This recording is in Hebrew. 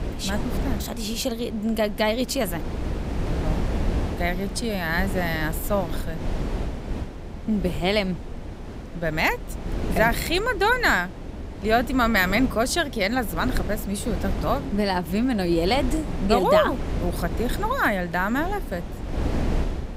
מופתעת? חשבתי שהיא של גיא ריצ'י הזה. לא. גיא ריצ'י היה איזה עשור אחרי. בהלם. באמת? זה כן. הכי מדונה, להיות עם המאמן כושר, כי אין לה זמן לחפש מישהו יותר טוב. ולהביא ממנו ילד? ברור, ילדה. הוא חתיך נורא, ילדה מאלפת.